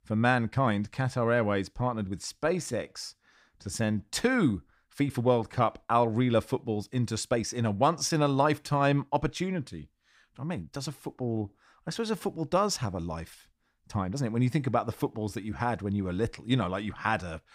for mankind Qatar Airways partnered with SpaceX to send two FIFA World Cup Al Rila footballs into space in a once in a lifetime opportunity I mean does a football I suppose a football does have a lifetime doesn't it when you think about the footballs that you had when you were little you know like you had a